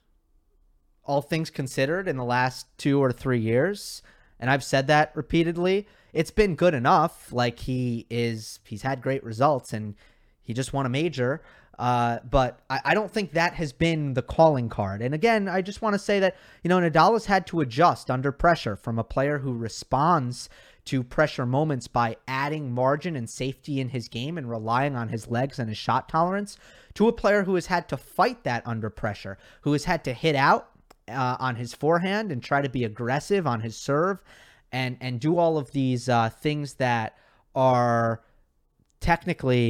All things considered, in the last two or three years, and I've said that repeatedly, it's been good enough. Like he is, he's had great results and he just won a major. Uh, but I, I don't think that has been the calling card. And again, I just want to say that, you know, Nadal has had to adjust under pressure from a player who responds to pressure moments by adding margin and safety in his game and relying on his legs and his shot tolerance to a player who has had to fight that under pressure, who has had to hit out. Uh, on his forehand and try to be aggressive on his serve and and do all of these uh, things that are technically